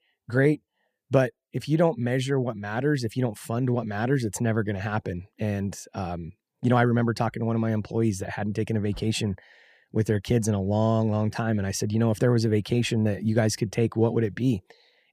great. But if you don't measure what matters, if you don't fund what matters, it's never going to happen. And, um, you know, I remember talking to one of my employees that hadn't taken a vacation with their kids in a long, long time. And I said, you know, if there was a vacation that you guys could take, what would it be?